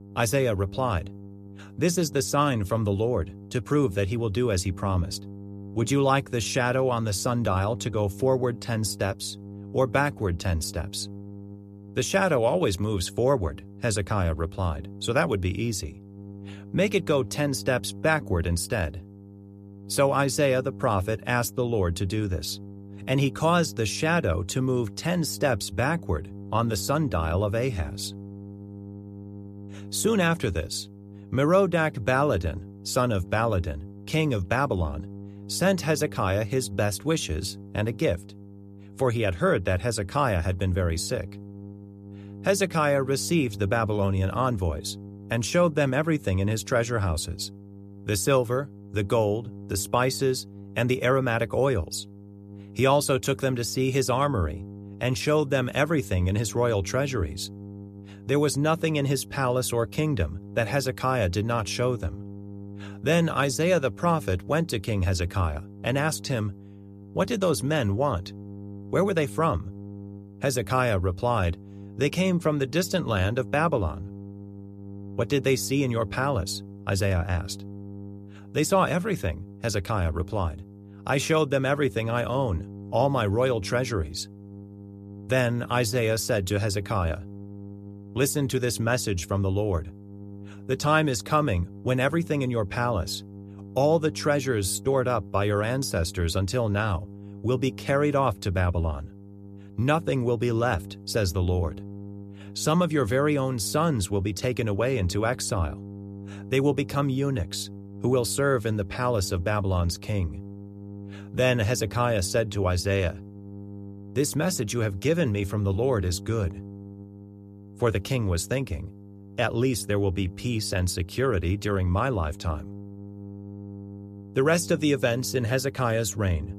Isaiah replied, This is the sign from the Lord to prove that he will do as he promised. Would you like the shadow on the sundial to go forward ten steps or backward ten steps? The shadow always moves forward, Hezekiah replied, so that would be easy make it go 10 steps backward instead so isaiah the prophet asked the lord to do this and he caused the shadow to move 10 steps backward on the sundial of ahaz soon after this merodach baladan son of baladan king of babylon sent hezekiah his best wishes and a gift for he had heard that hezekiah had been very sick hezekiah received the babylonian envoys and showed them everything in his treasure houses the silver, the gold, the spices, and the aromatic oils. He also took them to see his armory, and showed them everything in his royal treasuries. There was nothing in his palace or kingdom that Hezekiah did not show them. Then Isaiah the prophet went to King Hezekiah and asked him, What did those men want? Where were they from? Hezekiah replied, They came from the distant land of Babylon. What did they see in your palace? Isaiah asked. They saw everything, Hezekiah replied. I showed them everything I own, all my royal treasuries. Then Isaiah said to Hezekiah Listen to this message from the Lord. The time is coming when everything in your palace, all the treasures stored up by your ancestors until now, will be carried off to Babylon. Nothing will be left, says the Lord. Some of your very own sons will be taken away into exile. They will become eunuchs, who will serve in the palace of Babylon's king. Then Hezekiah said to Isaiah, This message you have given me from the Lord is good. For the king was thinking, At least there will be peace and security during my lifetime. The rest of the events in Hezekiah's reign,